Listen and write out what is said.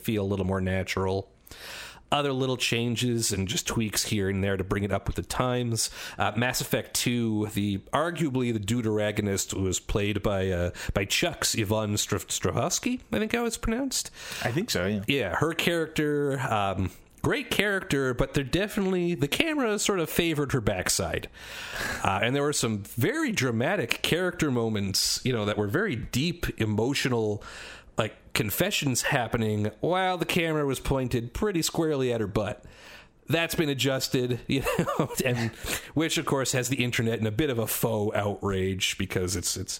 feel a little more natural. Other little changes and just tweaks here and there to bring it up with the times. Uh, Mass Effect Two, the arguably the deuteragonist was played by uh, by Chucks Yvonne Str- Strahovski, I think how it's pronounced. I think so. Yeah. Yeah. Her character, um, great character, but they're definitely the camera sort of favored her backside, uh, and there were some very dramatic character moments, you know, that were very deep emotional confessions happening while the camera was pointed pretty squarely at her butt that's been adjusted you know and which of course has the internet in a bit of a faux outrage because it's it's